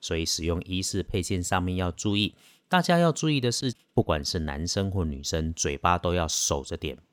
所以使用衣饰配件上面要注意。大家要注意的是，不管是男生或女生，嘴巴都要守着点